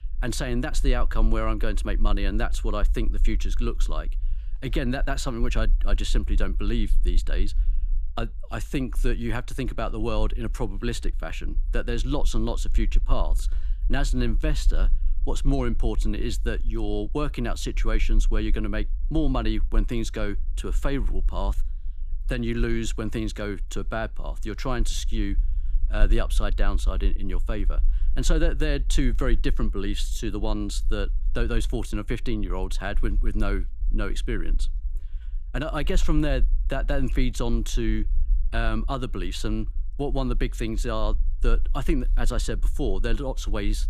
And saying that's the outcome where I'm going to make money, and that's what I think the future looks like. Again, that, that's something which I, I just simply don't believe these days. I, I think that you have to think about the world in a probabilistic fashion, that there's lots and lots of future paths. And as an investor, what's more important is that you're working out situations where you're going to make more money when things go to a favorable path than you lose when things go to a bad path. You're trying to skew. Uh, the upside, downside in, in your favour, and so they're two very different beliefs to the ones that those fourteen or fifteen-year-olds had with no no experience, and I guess from there that then feeds on to um, other beliefs. And what one of the big things are that I think, as I said before, there are lots of ways